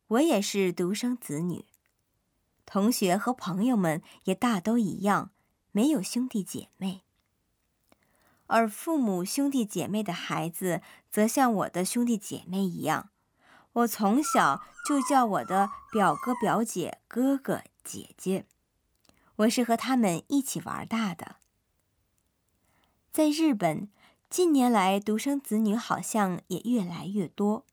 我也是独生子女，同学和朋友们也大都一样，没有兄弟姐妹。而父母兄弟姐妹的孩子，则像我的兄弟姐妹一样，我从小就叫我的表哥表姐哥哥姐姐。我是和他们一起玩大的。在日本，近年来独生子女好像也越来越多。